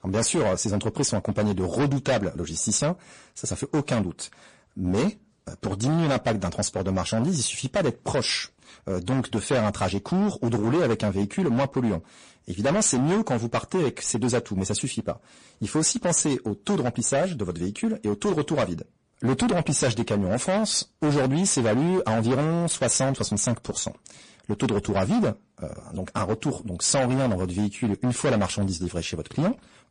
Alors, bien sûr, ces entreprises sont accompagnées de redoutables logisticiens. Ça, ça ne fait aucun doute. Mais, pour diminuer l'impact d'un transport de marchandises, il suffit pas d'être proche. Euh, donc, de faire un trajet court ou de rouler avec un véhicule moins polluant. Évidemment, c'est mieux quand vous partez avec ces deux atouts, mais ça ne suffit pas. Il faut aussi penser au taux de remplissage de votre véhicule et au taux de retour à vide. Le taux de remplissage des camions en France aujourd'hui s'évalue à environ 60-65 Le taux de retour à vide, euh, donc un retour donc sans rien dans votre véhicule une fois la marchandise livrée chez votre client,